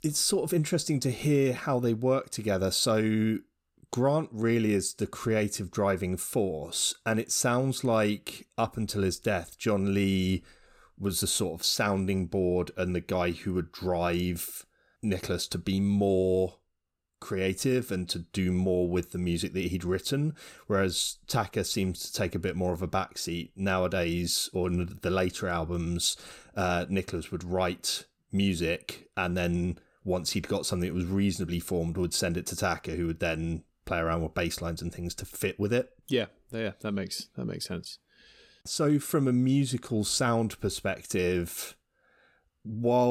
it's sort of interesting to hear how they work together. So Grant really is the creative driving force. And it sounds like up until his death, John Lee was the sort of sounding board and the guy who would drive Nicholas to be more creative and to do more with the music that he'd written. Whereas Taka seems to take a bit more of a backseat nowadays or in the later albums, uh, Nicholas would write music and then once he'd got something that was reasonably formed, would send it to Taka who would then play around with bass lines and things to fit with it. Yeah, yeah that, makes, that makes sense. So from a musical sound perspective